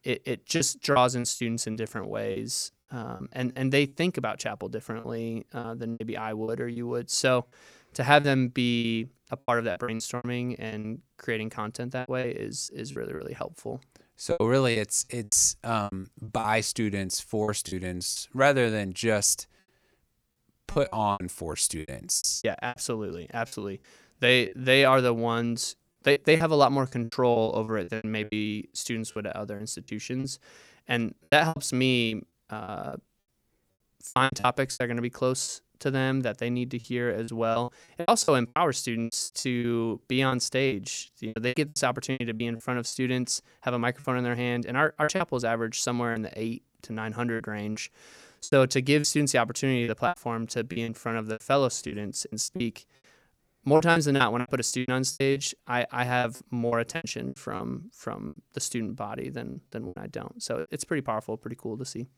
it, it just draws in students in different ways, um, and and they think about chapel differently uh, than maybe I would or you would. So, to have them be a part of that brainstorming and creating content that way is is really really helpful. So really, it's it's um, by students for students rather than just put on for students. Yeah, absolutely, absolutely. They they are the ones. They, they have a lot more control over it than maybe students would at other institutions, and that helps me uh, find topics that are going to be close to them that they need to hear as well. It also empowers students to be on stage. You know, they get this opportunity to be in front of students, have a microphone in their hand, and our our chapels average somewhere in the eight to nine hundred range. So to give students the opportunity, the platform to be in front of their fellow students and speak. More times than not, when I put a student on stage, I, I have more attention from from the student body than than when I don't. So it's pretty powerful, pretty cool to see.